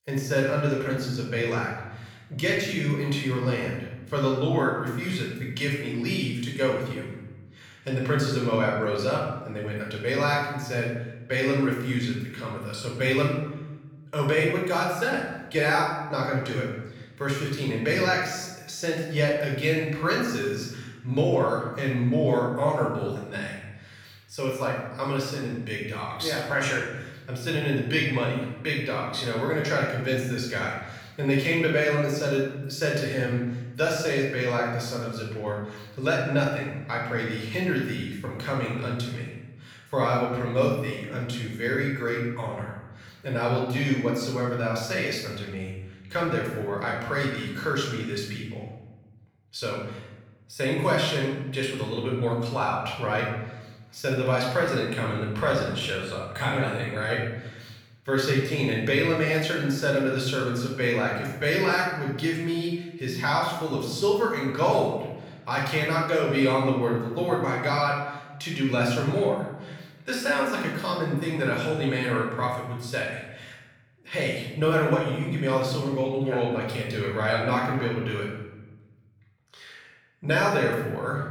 and said unto the princes of balak get you into your land for the lord refuseth to give me leave to go with you. And the princes of Moab rose up and they went unto Balak and said, Balaam refuseth to come with us. So Balaam obeyed what God said get out, not going to do it. Verse 15 And Balak sent yet again princes more and more honorable than they. So it's like, I'm going to send in the big dogs. Yeah, pressure. i'm sitting in the big money big dogs you know we're going to try to convince this guy and they came to balaam and said, said to him thus saith balak the son of zippor let nothing i pray thee hinder thee from coming unto me for i will promote thee unto very great honor and i will do whatsoever thou sayest unto me come therefore i pray thee curse me this people so same question just with a little bit more clout right Instead of the vice president coming, the president shows up, kind of yeah. a thing, right? Verse 18. And Balaam answered and said unto the servants of Balak, If Balak would give me his house full of silver and gold, I cannot go beyond the word of the Lord, my God, to do less or more. This sounds like a common thing that a holy man or a prophet would say. Hey, no matter what you, you can give me all the silver and gold in the yeah. world, and I can't do it, right? I'm not going to be able to do it. Now, therefore.